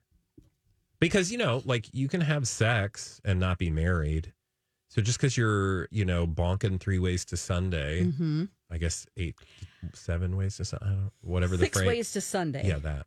Because you know, like, you can have sex and not be married. So just because you're, you know, bonking three ways to Sunday, mm-hmm. I guess eight, seven ways to Sunday, whatever Six the phrase. Six ways to Sunday. Yeah, that.